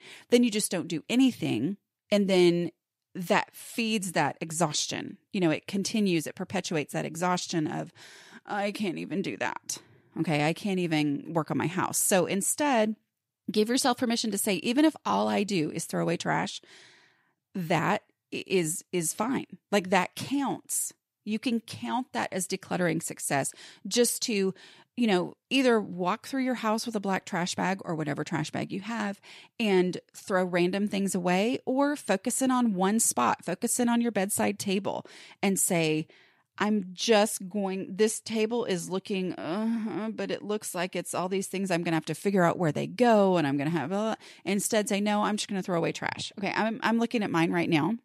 then you just don't do anything and then that feeds that exhaustion. You know, it continues it perpetuates that exhaustion of I can't even do that. Okay, I can't even work on my house. So instead, give yourself permission to say even if all I do is throw away trash, that is is fine like that counts you can count that as decluttering success just to you know either walk through your house with a black trash bag or whatever trash bag you have and throw random things away or focus in on one spot focus in on your bedside table and say, I'm just going this table is looking, uh-huh, but it looks like it's all these things I'm gonna have to figure out where they go and I'm gonna have uh, instead say no, I'm just gonna throw away trash. okay.'m I'm, I'm looking at mine right now.